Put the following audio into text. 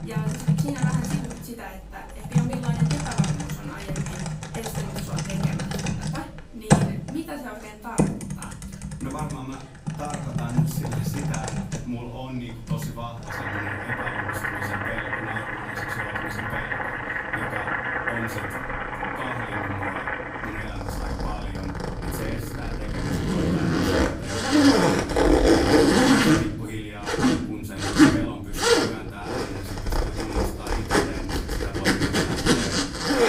ja siinä vähän sivusit sitä, että ehkä jonkinlainen epävarmuus on aiemmin estänyt sua tekemästä tätä. Niin mitä se oikein tarkoittaa? No varmaan mä tarkoitan sillä sitä, että, että mulla on niinku tosi vahva semmoinen epäonnistumisen pelko, naurunalaiseksi joutumisen pelko, joka on sit kahlinnut mua mun elämässä aika paljon, että se estää tekemästä joitain asioita, joita mä haluun. Ja pikkuhiljaa, kun sen pelon pystyy myöntämään ääneen, sen pystyy tunnustaa itselleen, niin sit sitä voi myös lähteä